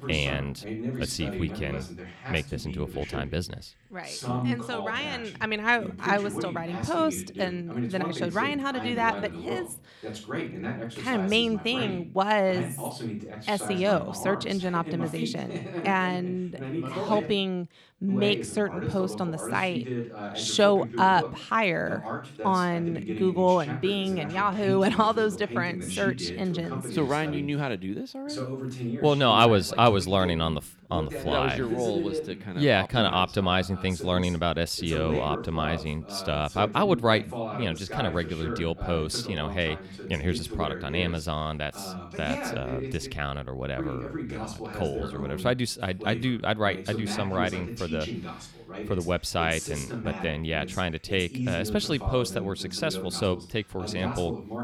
And let's see if we can make this into a full time business. Right. Wow. And so Ryan, I mean, I, I was still writing posts, and then I showed Ryan how to do that. But his kind of main thing was SEO search engine optimization and helping make certain posts on the site show up higher on Google and Bing and Yahoo and all those different mm. search engines. So Ryan you knew how to do this already? Well no, I was I was learning on the f- on the fly, so that was your role was to kind of yeah, optimize. kind of optimizing things, learning about SEO, optimizing stuff. I, I would write you know just kind of regular deal posts. You know, hey, you know, here is this product on Amazon that's that's uh discounted or whatever. You know, at Kohl's or whatever. So I do I I do I'd write I do some writing for the for the website and but then yeah, trying to take uh, especially posts that were successful. So take for example,